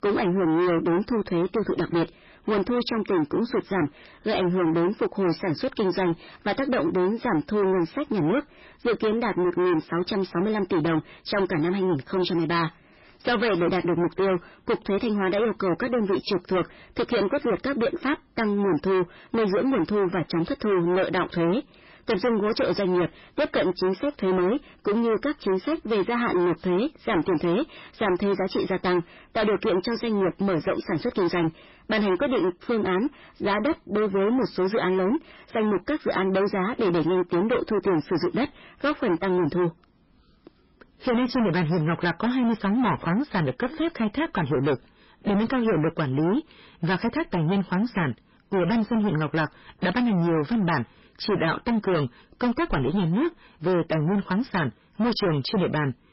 cũng ảnh hưởng nhiều đến thu thuế tiêu thụ đặc biệt, nguồn thu trong tỉnh cũng sụt giảm gây ảnh hưởng đến phục hồi sản xuất kinh doanh và tác động đến giảm thu ngân sách nhà nước, dự kiến đạt 1.665 tỷ đồng trong cả năm 2023. Do vậy, để đạt được mục tiêu, Cục Thuế Thanh Hóa đã yêu cầu các đơn vị trực thuộc thực hiện quyết liệt các biện pháp tăng nguồn thu, nuôi dưỡng nguồn thu và chống thất thu nợ đạo thuế. Tập trung hỗ trợ doanh nghiệp tiếp cận chính sách thuế mới cũng như các chính sách về gia hạn nộp thuế, giảm tiền thuế, giảm thuế giá trị gia tăng, tạo điều kiện cho doanh nghiệp mở rộng sản xuất kinh doanh, ban hành quyết định phương án giá đất đối với một số dự án lớn, danh mục các dự án đấu giá để đẩy nhanh tiến độ thu tiền sử dụng đất, góp phần tăng nguồn thu. Hiện nay trên địa bàn huyện Ngọc Lặc có 26 mỏ khoáng sản được cấp phép khai thác còn hiệu lực. Để nâng cao hiệu lực quản lý và khai thác tài nguyên khoáng sản, Ủy ban dân huyện Ngọc Lặc đã ban hành nhiều văn bản chỉ đạo tăng cường công tác quản lý nhà nước về tài nguyên khoáng sản, môi trường trên địa bàn,